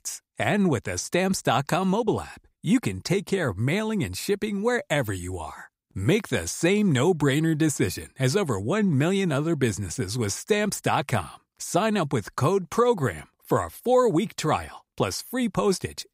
And with the Stamps.com mobile app, you can take care of mailing and shipping wherever you are. Make the same no brainer decision as over 1 million other businesses with Stamps.com. Sign up with Code PROGRAM for a four week trial, plus free postage